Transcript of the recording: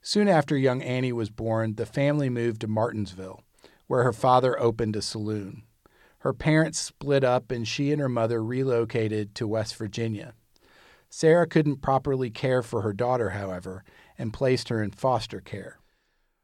Soon after young Annie was born, the family moved to Martinsville, where her father opened a saloon. Her parents split up and she and her mother relocated to West Virginia. Sarah couldn't properly care for her daughter, however, and placed her in foster care.